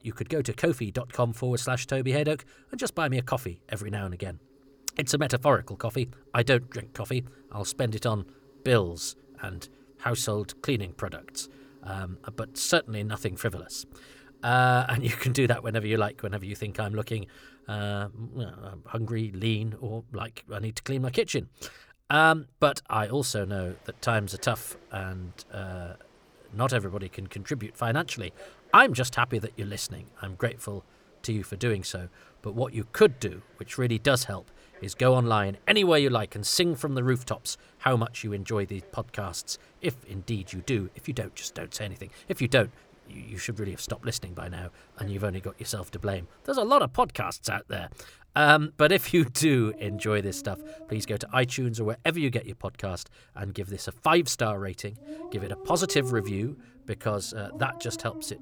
you could go to kofi.com forward slash Toby Haydoke and just buy me a coffee every now and again it's a metaphorical coffee i don't drink coffee i'll spend it on bills and household cleaning products um, but certainly nothing frivolous uh, and you can do that whenever you like, whenever you think I'm looking uh, I'm hungry, lean, or like I need to clean my kitchen. Um, but I also know that times are tough, and uh, not everybody can contribute financially. I'm just happy that you're listening. I'm grateful to you for doing so. But what you could do, which really does help, is go online anywhere you like and sing from the rooftops how much you enjoy these podcasts. If indeed you do. If you don't, just don't say anything. If you don't. You should really have stopped listening by now, and you've only got yourself to blame. There's a lot of podcasts out there. Um, but if you do enjoy this stuff, please go to iTunes or wherever you get your podcast and give this a five star rating, give it a positive review. Because uh, that just helps